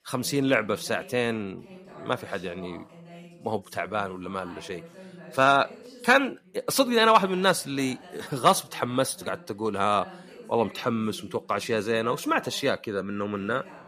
خمسين لعبة في ساعتين ما في حد يعني ما هو بتعبان ولا مال ولا شيء فكان صدقني أنا واحد من الناس اللي غصب تحمست وقعدت تقول والله متحمس ومتوقع اشياء زينه وسمعت اشياء كذا منه ومنا